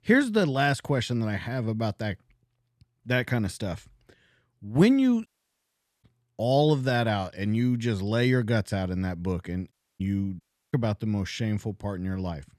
here's the last question that I have about that that kind of stuff. When you all of that out and you just lay your guts out in that book and you about the most shameful part in your life,